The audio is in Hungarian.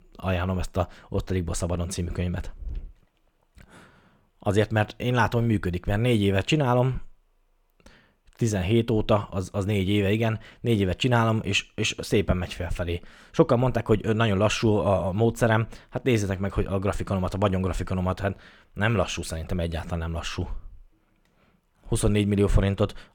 ajánlom, ezt a Osztalikba Szabadon című könyvet. Azért, mert én látom, hogy működik, mert négy évet csinálom, 17 óta, az, az 4 éve, igen, 4 éve csinálom, és, és, szépen megy felfelé. Sokan mondták, hogy nagyon lassú a, a módszerem, hát nézzétek meg, hogy a grafikonomat, a vagyon grafikonomat, hát nem lassú, szerintem egyáltalán nem lassú. 24 millió forintot,